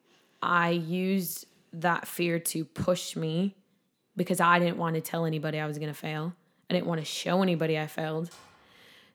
I used that fear to push me. Because I didn't want to tell anybody I was going to fail. I didn't want to show anybody I failed.